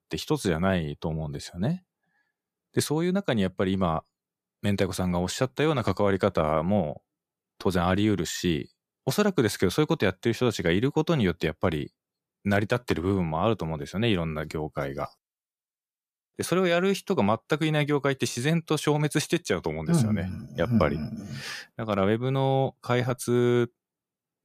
て一つじゃないと思うんですよね。で、そういう中にやっぱり今、明太子さんがおっしゃったような関わり方も、当然あり得るし、おそらくですけど、そういうことやってる人たちがいることによって、やっぱり、成り立ってる部分もあると思うんですよね。いろんな業界が。でそれをやる人が全くいない業界って自然と消滅してっちゃうと思うんですよね。やっぱり。だからウェブの開発